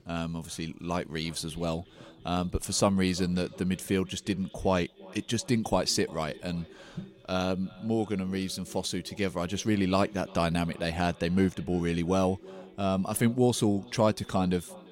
um, obviously like Reeves as well. Um, but for some reason, that the midfield just didn't quite. It just didn't quite sit right. And um, Morgan and Reeves and Fosu together, I just really liked that dynamic they had. They moved the ball really well. Um, I think Warsaw tried to kind of